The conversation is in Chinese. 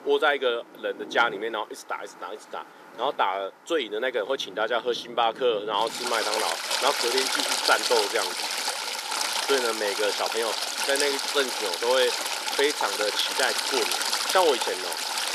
窝在一个人的家里面，然后一直打，一直打，一直打，然后打了醉的那个人会请大家喝星巴克，然后吃麦当劳，然后隔天继续战斗这样子。所以呢，每个小朋友在那个阵子哦，都会非常的期待过年。像我以前哦